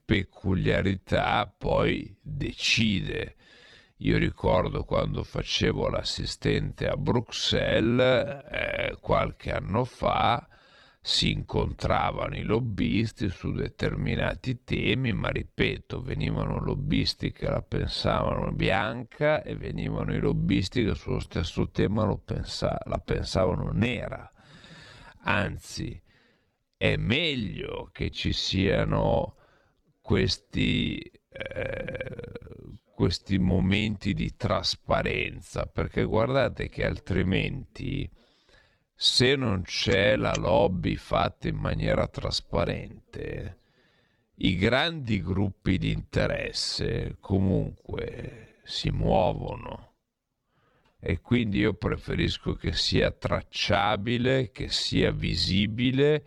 peculiarità, poi decide. Io ricordo quando facevo l'assistente a Bruxelles eh, qualche anno fa si incontravano i lobbisti su determinati temi, ma ripeto, venivano lobbisti che la pensavano bianca e venivano i lobbisti che sullo stesso tema lo pensa- la pensavano nera. Anzi. È meglio che ci siano questi, eh, questi momenti di trasparenza, perché guardate che altrimenti se non c'è la lobby fatta in maniera trasparente, i grandi gruppi di interesse comunque si muovono. E quindi io preferisco che sia tracciabile, che sia visibile